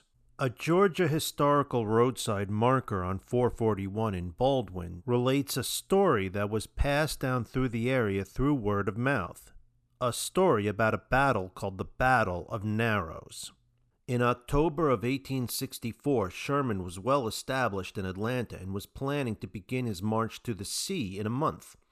A Georgia historical roadside marker on 441 in Baldwin relates a story that was passed down through the area through word of mouth a story about a battle called the Battle of Narrows. In October of 1864, Sherman was well established in Atlanta and was planning to begin his march to the sea in a month.